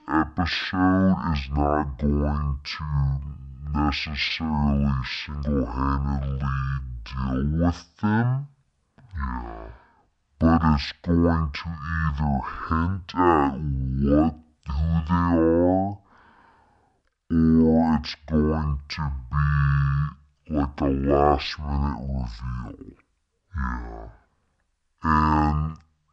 episode is not going to necessarily single handedly deal with them. Yeah. But it's going to either hint at what who they are or it's going to be like a last minute reveal. Yeah. And